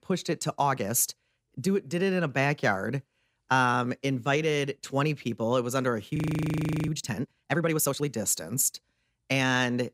pushed it to august do, did it in a backyard um, invited 20 people it was under a huge tent everybody was socially distanced and